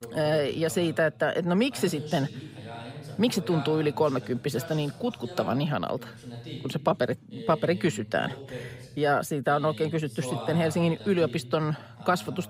ja siitä, että, että no miksi sitten, miksi tuntuu yli 30 kolmekymppisestä niin kutkuttavan ihanalta, kun se paperi, paperi kysytään. Ja siitä on oikein kysytty sitten Helsingin yliopiston